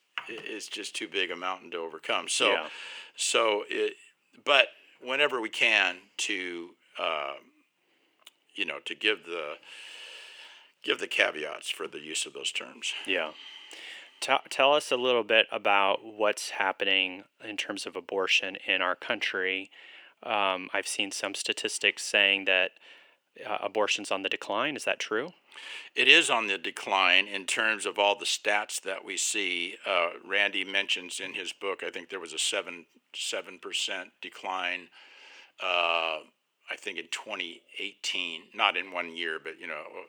it's just too big a mountain to overcome. So, yeah. so it, But whenever we can to, uh, you know, to give the give the caveats for the use of those terms. Yeah. T- tell us a little bit about what's happening in terms of abortion in our country. Um, I've seen some statistics saying that. Uh, abortions on the decline, is that true? It is on the decline in terms of all the stats that we see, uh, Randy mentions in his book, I think there was a 7, 7% decline, uh, I think in 2018, not in one year, but you know,